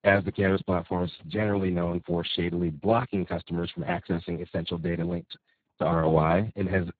as the cannabis platform is generally known for shadily blocking customers from accessing essential data linked to ROI and has